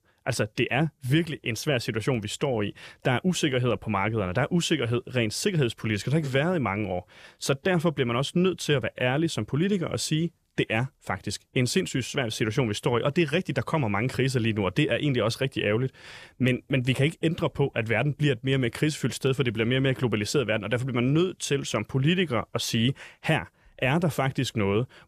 Altså, det er virkelig en svær situation, vi står i. Der er usikkerheder på markederne, der er usikkerhed rent sikkerhedspolitisk, og der har ikke været i mange år. Så derfor bliver man også nødt til at være ærlig som politiker og sige, det er faktisk en sindssygt svær situation, vi står i. Og det er rigtigt, der kommer mange kriser lige nu, og det er egentlig også rigtig ærgerligt. Men, men vi kan ikke ændre på, at verden bliver et mere og mere krisefyldt sted, for det bliver mere og mere globaliseret verden. Og derfor bliver man nødt til som politiker at sige, her er der faktisk noget,